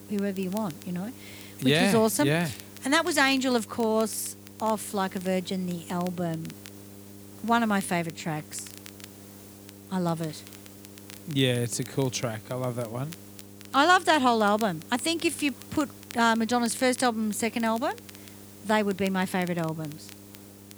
whoever you want, you know, which yeah, is awesome. Yeah. And that was Angel, of course, off like a Virgin, the album, one of my favorite tracks. I love it. Yeah, it's a cool track. I love that one. I love that whole album. I think if you put uh, Madonna's first album, and second album, they would be my favorite albums.